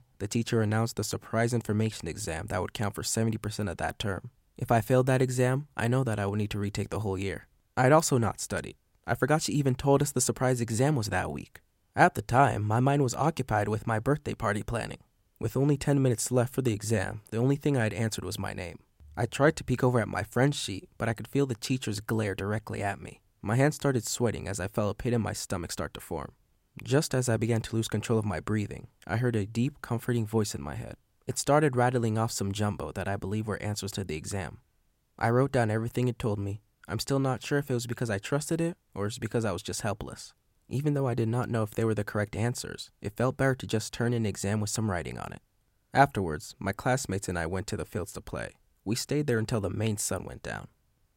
the teacher announced the surprise information exam that would count for 70% of that term. If I failed that exam, I know that I would need to retake the whole year. I had also not studied. I forgot she even told us the surprise exam was that week. At the time, my mind was occupied with my birthday party planning. With only 10 minutes left for the exam, the only thing I had answered was my name. I tried to peek over at my friend's sheet, but I could feel the teacher's glare directly at me. My hands started sweating as I felt a pit in my stomach start to form. Just as I began to lose control of my breathing, I heard a deep, comforting voice in my head. It started rattling off some jumbo that I believe were answers to the exam. I wrote down everything it told me. I'm still not sure if it was because I trusted it or it's because I was just helpless. Even though I did not know if they were the correct answers, it felt better to just turn in an exam with some writing on it. Afterwards, my classmates and I went to the fields to play. We stayed there until the main sun went down.